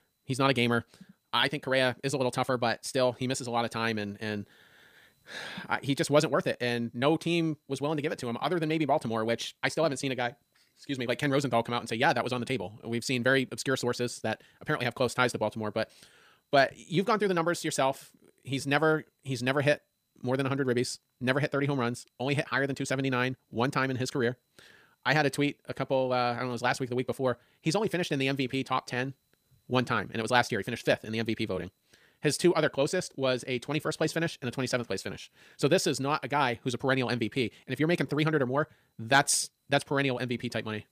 He's not a gamer. I think Correa is a little tougher, but still he misses a lot of time and and I, he just wasn't worth it and no team was willing to give it to him other than maybe Baltimore, which I still haven't seen a guy excuse me like ken rosenthal come out and say yeah that was on the table we've seen very obscure sources that apparently have close ties to baltimore but but you've gone through the numbers yourself he's never he's never hit more than 100 ribbies never hit 30 home runs only hit higher than 279 one time in his career i had a tweet a couple uh i don't know it was last week the week before He's only finished in the MVP top 10 one time and it was last year he finished 5th in the MVP voting. His two other closest was a 21st place finish and a 27th place finish. So this is not a guy who's a perennial MVP and if you're making 300 or more that's that's perennial MVP type money.